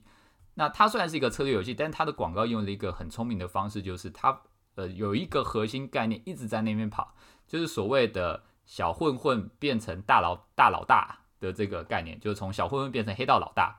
，那它虽然是一个策略游戏，但是它的广告用了一个很聪明的方式，就是它呃有一个核心概念一直在那边跑，就是所谓的小混混变成大老大老大的这个概念，就是从小混混变成黑道老大